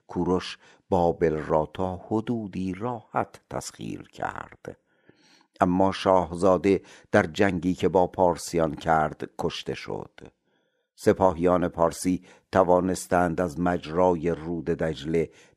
کوروش بابل را تا حدودی راحت تسخیر کرد اما شاهزاده در جنگی که با پارسیان کرد کشته شد سپاهیان پارسی توانستند از مجرای رود دجله